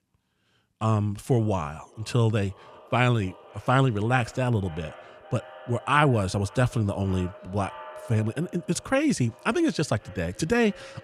um, for a while until they finally finally relaxed that a little bit. But where I was I was definitely the only black Family. And it's crazy. I think it's just like today. Today,